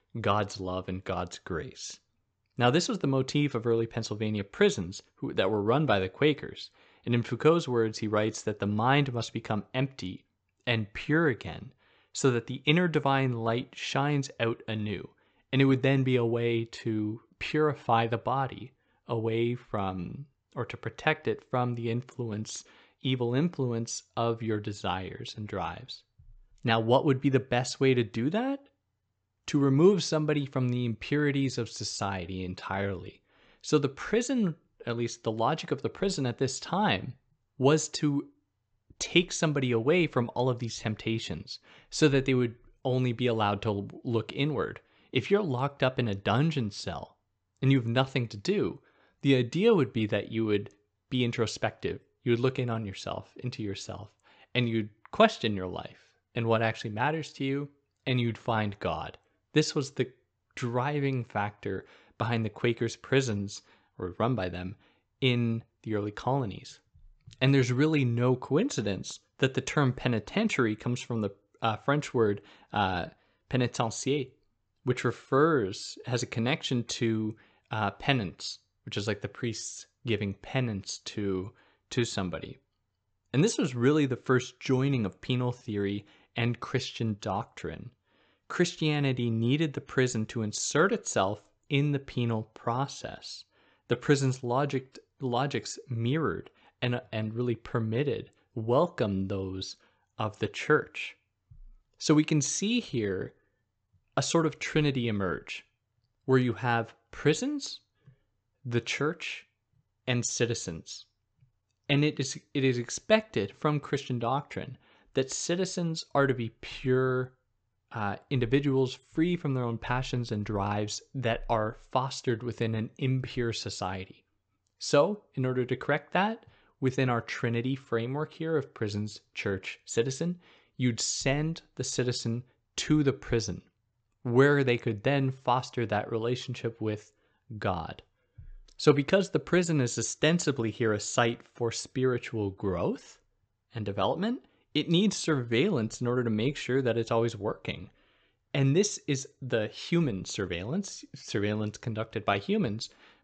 God's love and God's grace. Now, this was the motif of early Pennsylvania prisons who, that were run by the Quakers. And in Foucault's words, he writes that the mind must become empty and pure again so that the inner divine light shines out anew. And it would then be a way to purify the body away from, or to protect it from the influence, evil influence of your desires and drives. Now, what would be the best way to do that? To remove somebody from the impurities of society entirely. So, the prison, at least the logic of the prison at this time, was to take somebody away from all of these temptations so that they would only be allowed to look inward. If you're locked up in a dungeon cell and you have nothing to do, the idea would be that you would be introspective. You would look in on yourself, into yourself, and you'd question your life. And what actually matters to you, and you'd find God. This was the driving factor behind the Quakers' prisons, or run by them, in the early colonies. And there's really no coincidence that the term penitentiary comes from the uh, French word uh, penitencier, which refers has a connection to uh, penance, which is like the priests giving penance to to somebody. And this was really the first joining of penal theory. And Christian doctrine. Christianity needed the prison to insert itself in the penal process. The prison's logics mirrored and, and really permitted, welcome those of the church. So we can see here a sort of trinity emerge where you have prisons, the church, and citizens. And it is, it is expected from Christian doctrine. That citizens are to be pure uh, individuals free from their own passions and drives that are fostered within an impure society. So, in order to correct that, within our Trinity framework here of prisons, church, citizen, you'd send the citizen to the prison where they could then foster that relationship with God. So, because the prison is ostensibly here a site for spiritual growth and development it needs surveillance in order to make sure that it's always working and this is the human surveillance surveillance conducted by humans